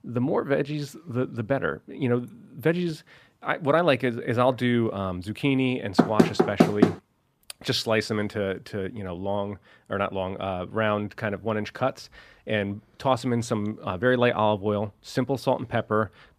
the more veggies the, the better you know veggies I, what i like is, is i'll do um, zucchini and squash especially just slice them into to, you know long or not long uh, round kind of one inch cuts and toss them in some uh, very light olive oil simple salt and pepper